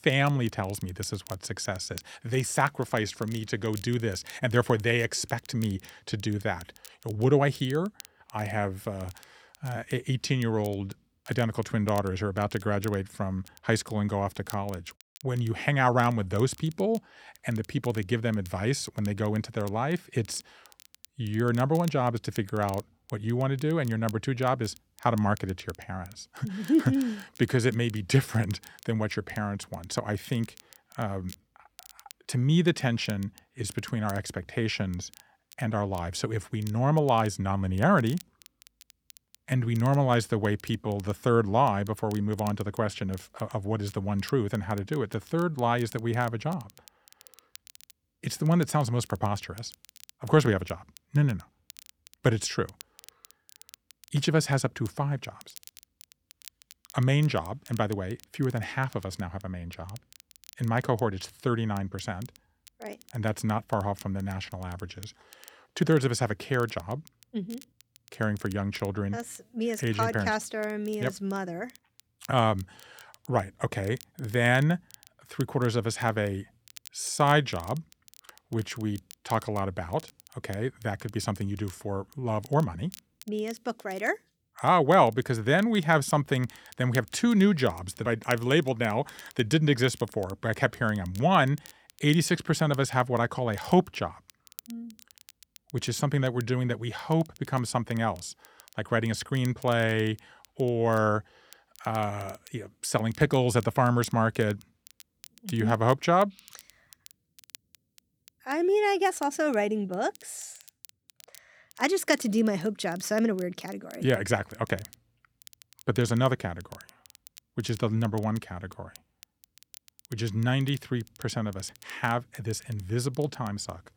tells me this is what success is they sacrificed for me to go do this and therefore they expect me to do that you know, what do i hear i have 18 uh, uh, year old identical twin daughters who are about to graduate from high school and go off to college when you hang out around with those people and the people that give them advice when they go into their life it's your number one job is to figure out what you want to do, and your number two job is how to market it to your parents because it may be different than what your parents want. So, I think um, to me, the tension is between our expectations and our lives. So, if we normalize nonlinearity and we normalize the way people, the third lie before we move on to the question of, of what is the one truth and how to do it, the third lie is that we have a job. It's the one that sounds most preposterous. Of course, we have a job. No, no, no. But it's true. Each of us has up to five jobs. A main job, and by the way, fewer than half of us now have a main job. In my cohort, it's 39%. Right. And that's not far off from the national averages. Two-thirds of us have a care job, mm-hmm. caring for young children. That's me as a podcaster parents. and me yep. as mother. Um, right. Okay. Then three-quarters of us have a side job, which we talk a lot about. Okay. That could be something you do for love or money. Me as book writer? Ah well, because then we have something then we have two new jobs that I, I've labeled now that didn't exist before, but I kept hearing them. One, 86% of us have what I call a hope job, mm-hmm. which is something that we're doing that we hope becomes something else like writing a screenplay or uh, you know, selling pickles at the farmers market. Mm-hmm. Do you have a hope job? I mean I guess also writing books i just got to do my hope job so i'm in a weird category yeah exactly okay but there's another category which is the number one category which is 93% of us have this invisible time suck